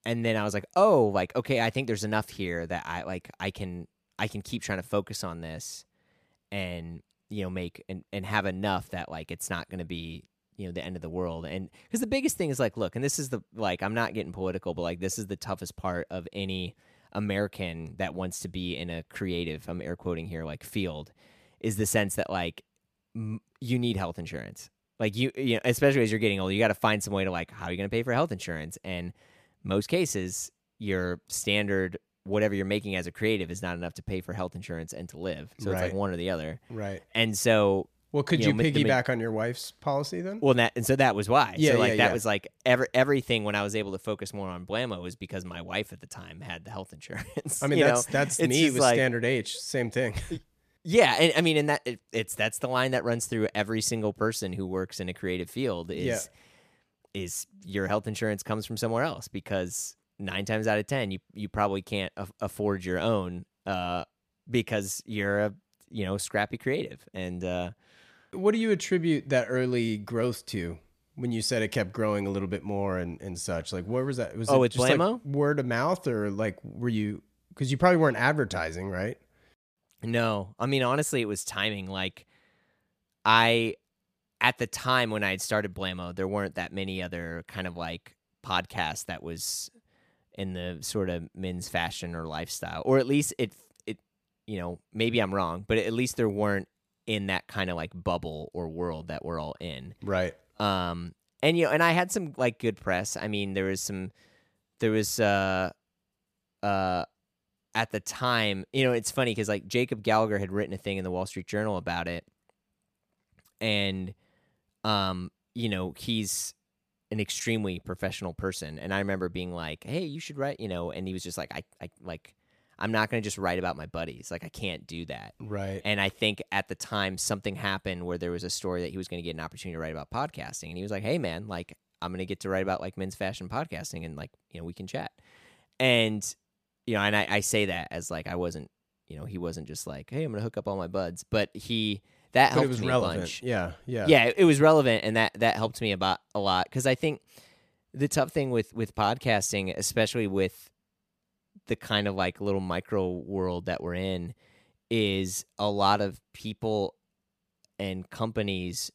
and then i was like oh like okay i think there's enough here that i like i can i can keep trying to focus on this and you know make and, and have enough that like it's not going to be you know the end of the world and because the biggest thing is like look and this is the like i'm not getting political but like this is the toughest part of any american that wants to be in a creative i'm air quoting here like field is the sense that like m- you need health insurance like you you know, especially as you're getting old you gotta find some way to like how are you gonna pay for health insurance and most cases, your standard whatever you're making as a creative is not enough to pay for health insurance and to live. So it's right. like one or the other. Right. And so, well, could you, know, you piggyback the, on your wife's policy then? Well, and, that, and so that was why. Yeah, so like yeah, That yeah. was like every, everything when I was able to focus more on Blamo was because my wife at the time had the health insurance. I mean, you that's know? that's it's me with like, standard H. Same thing. yeah, and I mean, and that it, it's that's the line that runs through every single person who works in a creative field. is- yeah. Is your health insurance comes from somewhere else because nine times out of ten you you probably can't a- afford your own uh because you're a you know scrappy creative. And uh what do you attribute that early growth to when you said it kept growing a little bit more and, and such? Like what was that? Was oh, it just like word of mouth or like were you because you probably weren't advertising, right? No. I mean honestly it was timing. Like I at the time when I had started Blamo, there weren't that many other kind of like podcasts that was in the sort of men's fashion or lifestyle, or at least it it you know maybe I'm wrong, but at least there weren't in that kind of like bubble or world that we're all in, right? Um, and you know, and I had some like good press. I mean, there was some, there was uh, uh at the time, you know, it's funny because like Jacob Gallagher had written a thing in the Wall Street Journal about it, and. Um, you know, he's an extremely professional person, and I remember being like, "Hey, you should write," you know. And he was just like, "I, I like, I'm not going to just write about my buddies. Like, I can't do that, right?" And I think at the time something happened where there was a story that he was going to get an opportunity to write about podcasting, and he was like, "Hey, man, like, I'm going to get to write about like men's fashion podcasting, and like, you know, we can chat." And you know, and I, I say that as like I wasn't, you know, he wasn't just like, "Hey, I'm going to hook up all my buds," but he. That helped but it was me relevant. a bunch. Yeah, yeah. Yeah, it, it was relevant and that, that helped me about a lot. Cause I think the tough thing with with podcasting, especially with the kind of like little micro world that we're in, is a lot of people and companies